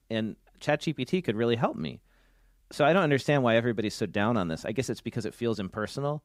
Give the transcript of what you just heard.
and chat GPT could really help me. So I don't understand why everybody's so down on this. I guess it's because it feels impersonal